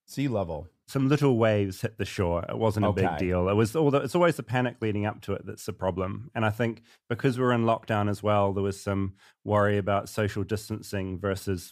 sea level? Some little waves hit the shore. It wasn't a okay. big deal. It was all. The, it's always the panic leading up to it that's the problem. And I think because we're in lockdown as well, there was some worry about social distancing versus